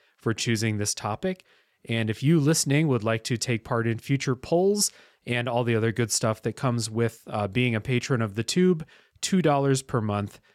for choosing this topic. And if you listening would like to take part in future polls and all the other good stuff that comes with uh, being a patron of the tube, two dollars per month